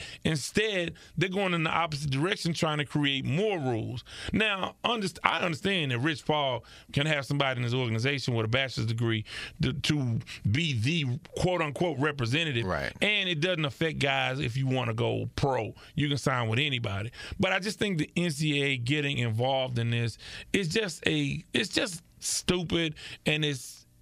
Instead, they're going in the opposite direction, trying to create more rules. Now, I understand that Rich Paul. Can have somebody in this organization with a bachelor's degree to, to be the quote unquote representative, right. and it doesn't affect guys. If you want to go pro, you can sign with anybody. But I just think the NCAA getting involved in this is just a it's just stupid and it's